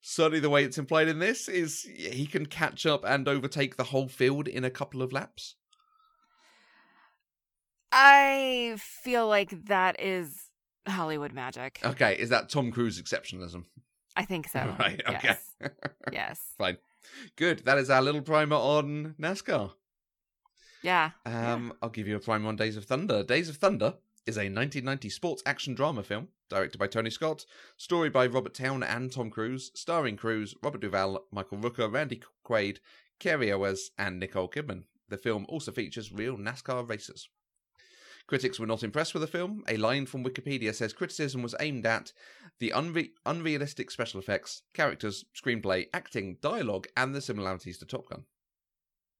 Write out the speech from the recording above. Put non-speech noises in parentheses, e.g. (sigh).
certainly the way it's implied in this is he can catch up and overtake the whole field in a couple of laps i feel like that is hollywood magic okay is that tom cruise exceptionalism i think so (laughs) right yes. okay (laughs) yes fine Good. That is our little primer on NASCAR. Yeah. Um, yeah. I'll give you a primer on Days of Thunder. Days of Thunder is a 1990 sports action drama film directed by Tony Scott, story by Robert Town and Tom Cruise, starring Cruise, Robert Duvall, Michael Rooker, Randy Quaid, Kerry Owes, and Nicole Kidman. The film also features real NASCAR racers. Critics were not impressed with the film. A line from Wikipedia says criticism was aimed at the unre- unrealistic special effects, characters, screenplay, acting, dialogue, and the similarities to Top Gun.